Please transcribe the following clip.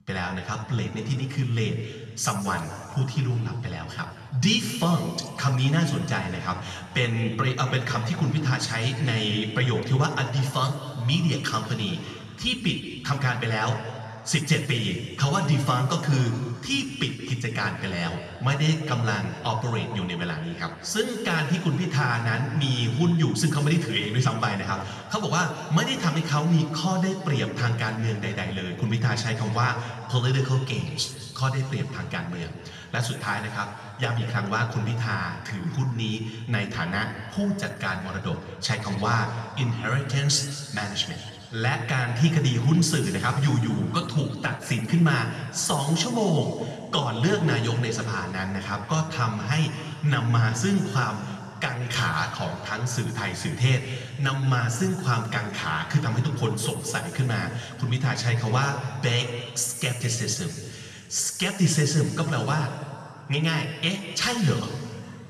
ไปแล้วนะครับ late ในที่นี้คือ l a ดสัมวันผู้ที่ล่วงลับไปแล้วครับ defunct คำนี้น่าสนใจนะครับเป็นเป็นคำที่คุณพิธาใช้ในประโยคที่ว่า a defunct media company ที่ปิดทำการไปแล้ว17ปีคาว่า defunct ก็คือที่ปิดกิจการไปแล้วไม่ได้กำลังออเปเรตอยู่ในเวลานี้ครับซึ่งการที่คุณพิธานั้นมีหุ้นอยู่ซึ่งเขาไม่ได้ถือเองด้วยซ้ำไปนะครับเขาบอกว่าไม่ได้ทำให้เขามีข้อได้เปรียบทางการเมืองใดๆเลยคุณพิธาใช้คำว่า political g a i n s ข้อได้เปรียบทางการเมืองและสุดท้ายนะครับย้ำอีกครั้งว่าคุณพิธาถือหุ้นนี้ในฐานะผู้จัดการมรดกใช้คาว่า inheritance management และการที่คดีหุ้นสื่อนะครับอยู่ๆก็ถูกตัดสินขึ้นมา2ชั่วโมงก่อนเลือกนายกในสภานั้นนะครับก็ทำให้นำมาซึ่งความกังขาของทั้งสื่อไทยสื่อเทศนำมาซึ่งความกังขาคือทำให้ทุกคนสงสัยขึ้นมาคุณมิ่าใช้คาว่า b a k s k s p t p t i s m s m s p t p t i s m s m ก็แปลว่าง่ายๆเอ๊ะ eh, ใช่เหรอเ